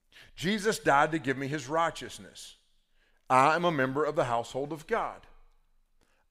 Jesus died to give me His righteousness. I am a member of the household of God.